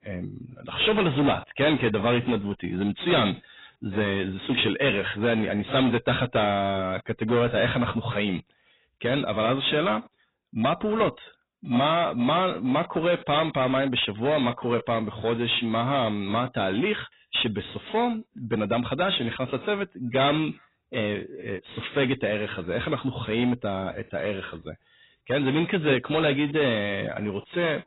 לחשוב על הזולת, כן, כדבר התנדבותי. זה מצוין, זה, זה סוג של ערך, זה, אני, אני שם את זה תחת הקטגוריית האיך אנחנו חיים, כן? אבל אז השאלה, מה הפעולות? מה, מה, מה קורה פעם, פעמיים בשבוע? מה קורה פעם בחודש? מה, מה התהליך שבסופו בן אדם חדש שנכנס לצוות גם אה, אה, סופג את הערך הזה? איך אנחנו חיים את, ה, את הערך הזה? כן? זה מין כזה, כמו להגיד, אה, אני רוצה,